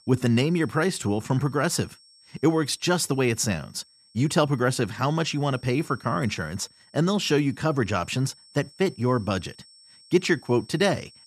with the Name Your Price tool from Progressive. It works just the way it sounds. You tell Progressive how much you want to pay for car insurance, and they'll show you coverage options that fit your budget. Get your quote today